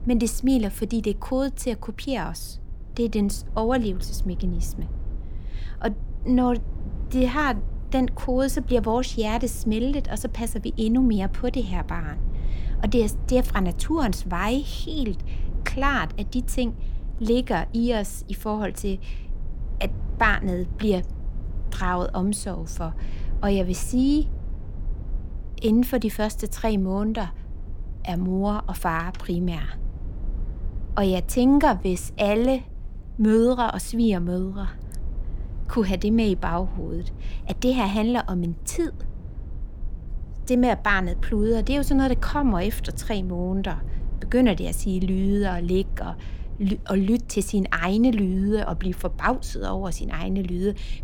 men det smiler, fordi det er kodet til at kopiere os. Det er dens overlevelsesmekanisme. Og når det har den kode, så bliver vores hjerte smeltet, og så passer vi endnu mere på det her barn. Og det er, det er fra naturens vej helt klart, at de ting ligger i os i forhold til, at barnet bliver draget omsorg for. Og jeg vil sige, inden for de første tre måneder er mor og far primær. Og jeg tænker, hvis alle mødre og svigermødre mødre kunne have det med i baghovedet, at det her handler om en tid. Det med, at barnet pluder, det er jo sådan noget, der kommer efter tre måneder. Begynder det at sige lyde og ligge og, og lytte til sin egne lyde og blive forbavset over sin egne lyde.